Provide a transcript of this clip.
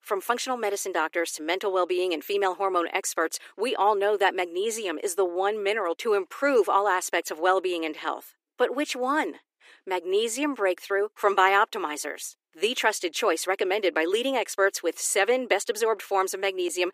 From functional medicine doctors to mental well-being and female hormone experts, we all know that magnesium is the one mineral to improve all aspects of well-being and health. But which one? Magnesium breakthrough from Bioptimizers, the trusted choice recommended by leading experts, with seven best-absorbed forms of magnesium